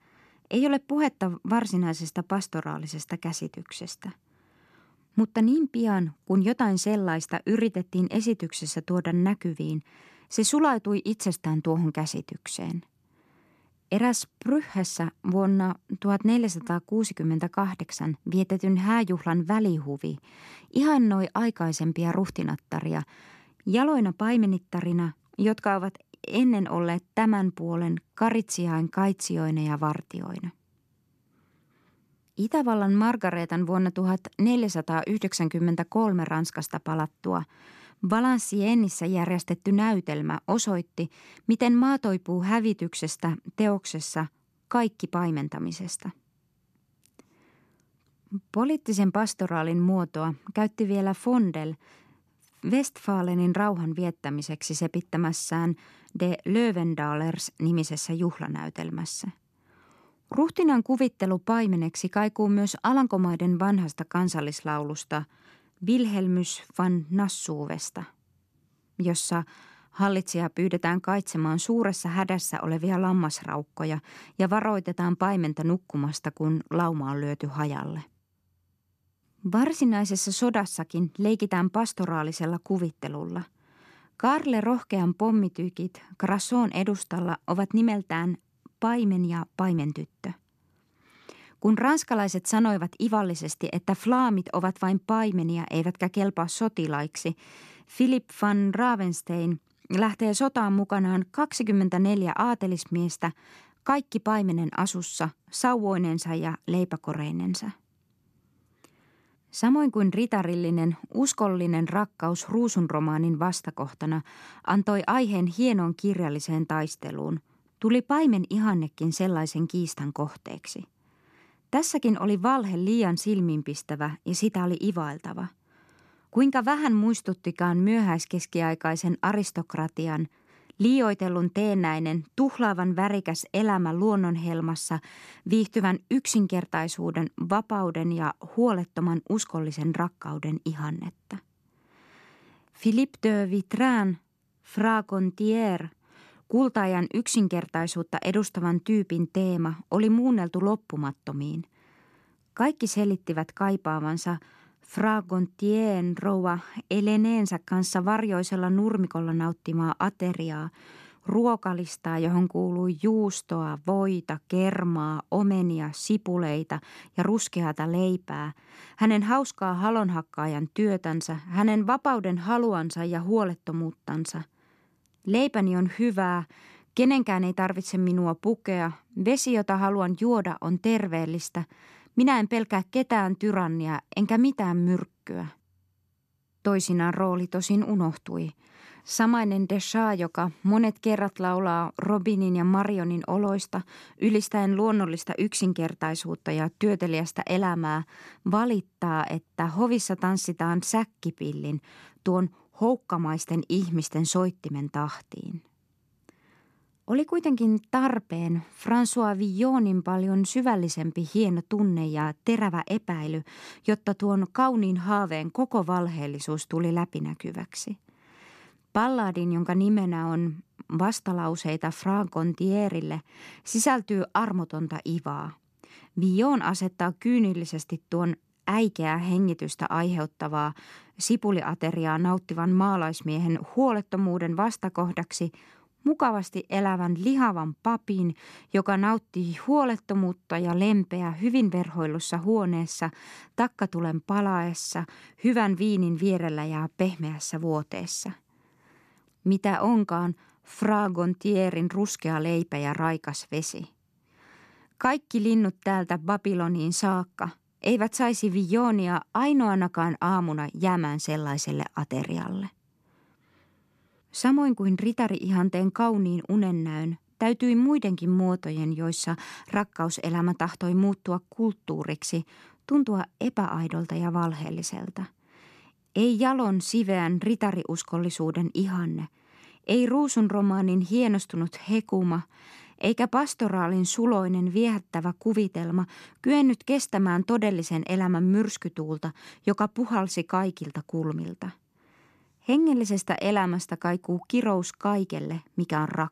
ole puhetta varsinaisesta pastoraalisesta käsityksestä. Mutta niin pian, kun jotain sellaista yritettiin esityksessä tuoda näkyviin, se sulautui itsestään tuohon käsitykseen. Eräs pryhässä vuonna 1468 vietetyn hääjuhlan välihuvi ihannoi aikaisempia ruhtinattaria jaloina paimenittarina, jotka ovat ennen olleet tämän puolen karitsiain kaitsijoina ja vartioina. Itävallan Margaretan vuonna 1493 Ranskasta palattua ennissä järjestetty näytelmä osoitti, miten maatoipuu toipuu hävityksestä teoksessa kaikki paimentamisesta. Poliittisen pastoraalin muotoa käytti vielä Fondel Westfalenin rauhan viettämiseksi sepittämässään de Löwendalers nimisessä juhlanäytelmässä. Ruhtinan kuvittelu paimeneksi kaikuu myös Alankomaiden vanhasta kansallislaulusta. Vilhelmys van Nassuuvesta, jossa hallitsija pyydetään kaitsemaan suuressa hädässä olevia lammasraukkoja ja varoitetaan paimenta nukkumasta, kun lauma on lyöty hajalle. Varsinaisessa sodassakin leikitään pastoraalisella kuvittelulla. Karle Rohkean pommitykit Grasson edustalla ovat nimeltään Paimen ja Paimentyttö. Kun ranskalaiset sanoivat ivallisesti, että flaamit ovat vain paimenia eivätkä kelpaa sotilaiksi, Philip van Ravenstein lähtee sotaan mukanaan 24 aatelismiestä, kaikki paimenen asussa, sauvoinensa ja leipäkoreinensa. Samoin kuin ritarillinen, uskollinen rakkaus ruusunromaanin vastakohtana antoi aiheen hienoon kirjalliseen taisteluun, tuli paimen ihannekin sellaisen kiistan kohteeksi. Tässäkin oli valhe liian silmiinpistävä ja sitä oli ivailtava. Kuinka vähän muistuttikaan myöhäiskeskiaikaisen aristokratian, liioitellun teenäinen, tuhlaavan värikäs elämä luonnonhelmassa viihtyvän yksinkertaisuuden, vapauden ja huolettoman uskollisen rakkauden ihannetta. Philippe de Vitran, Kultajan yksinkertaisuutta edustavan tyypin teema oli muunneltu loppumattomiin. Kaikki selittivät kaipaavansa Fragon Tien Roa Eleneensä kanssa varjoisella nurmikolla nauttimaa ateriaa, ruokalistaa, johon kuului juustoa, voita, kermaa, omenia, sipuleita ja ruskeata leipää, hänen hauskaa halonhakkaajan työtänsä, hänen vapauden haluansa ja huolettomuuttansa – Leipäni on hyvää. Kenenkään ei tarvitse minua pukea. Vesi, jota haluan juoda, on terveellistä. Minä en pelkää ketään tyrannia, enkä mitään myrkkyä. Toisinaan rooli tosin unohtui. Samainen Desha, joka monet kerrat laulaa Robinin ja Marionin oloista, ylistäen luonnollista yksinkertaisuutta ja työteliästä elämää, valittaa, että hovissa tanssitaan säkkipillin, tuon houkkamaisten ihmisten soittimen tahtiin. Oli kuitenkin tarpeen François Villonin paljon syvällisempi hieno tunne ja terävä epäily, jotta tuon kauniin haaveen koko valheellisuus tuli läpinäkyväksi. Palladin, jonka nimenä on vastalauseita Francon sisältyy armotonta ivaa. Vion asettaa kyynillisesti tuon äikeää hengitystä aiheuttavaa sipuliateriaa nauttivan maalaismiehen huolettomuuden vastakohdaksi mukavasti elävän lihavan papin, joka nautti huolettomuutta ja lempeä hyvin verhoillussa huoneessa, takkatulen palaessa, hyvän viinin vierellä ja pehmeässä vuoteessa. Mitä onkaan, fragontierin ruskea leipä ja raikas vesi. Kaikki linnut täältä Babyloniin saakka eivät saisi Vionia ainoanakaan aamuna jäämään sellaiselle aterialle. Samoin kuin ritariihanteen kauniin unennäön, täytyi muidenkin muotojen, joissa rakkauselämä tahtoi muuttua kulttuuriksi, tuntua epäaidolta ja valheelliselta. Ei jalon siveän ritariuskollisuuden ihanne, ei ruusunromaanin hienostunut hekuma, eikä pastoraalin suloinen viehättävä kuvitelma kyennyt kestämään todellisen elämän myrskytuulta, joka puhalsi kaikilta kulmilta. Hengellisestä elämästä kaikuu kirous kaikelle, mikä on